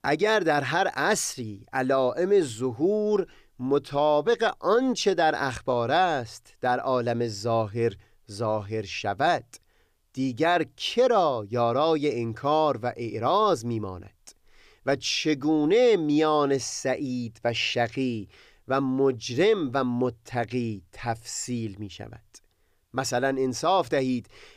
اگر در هر عصری علائم ظهور مطابق آنچه در اخبار است در عالم ظاهر ظاهر شود دیگر کرا یارای انکار و اعراض میماند و چگونه میان سعید و شقی و مجرم و متقی تفصیل می شود مثلا انصاف دهید